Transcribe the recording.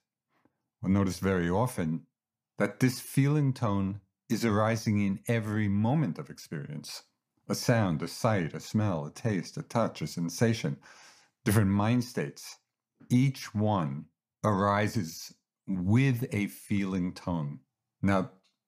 or noticed very often that this feeling tone is arising in every moment of experience a sound, a sight, a smell, a taste, a touch, a sensation, different mind states, each one. Arises with a feeling tone. Now,